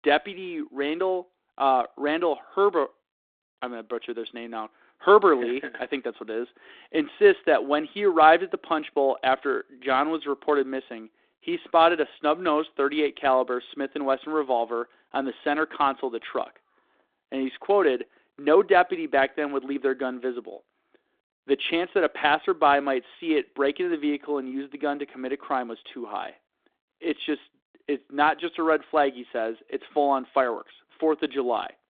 Deputy Randall uh, Randall Herber I'm gonna butcher their name now. Herberly, I think that's what it is, insists that when he arrived at the Punch Bowl after John was reported missing, he spotted a snub-nosed 38-caliber smith & wesson revolver on the center console of the truck and he's quoted no deputy back then would leave their gun visible the chance that a passerby might see it break into the vehicle and use the gun to commit a crime was too high it's just it's not just a red flag he says it's full on fireworks fourth of july